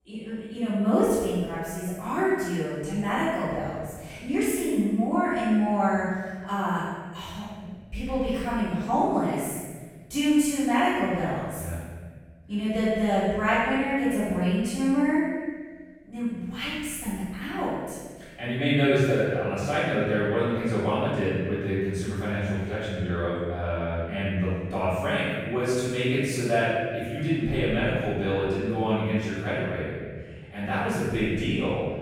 you know, most bankruptcies are due to medical bills. And you're seeing more and more uh People becoming homeless due to medical bills. Yeah. You know, the, the breadwinner gets a brain tumor and it wipes them out. And you may notice that on a side note, there, one of the things Obama did with the Consumer Financial Protection Bureau uh, and the Dodd Frank was to make it so that if you didn't pay a medical bill, it didn't go on against your credit rating. And that was a big deal.